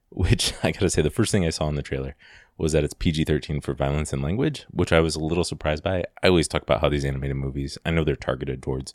which I got to say, the first thing I saw in the trailer was that it's PG-13 for violence and language, which I was a little surprised by. I always talk about how these animated movies, I know they're targeted towards